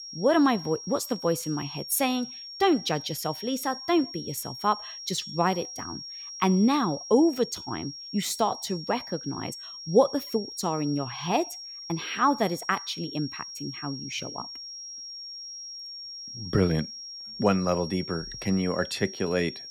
what am i vo- what's the voice in my head saying don't judge yourself lisa don't beat yourself up just write it down and now over time you start to recognize what the thoughts are in your head and how that is actually impacting how you show up brilliant One level deeper, can you articulate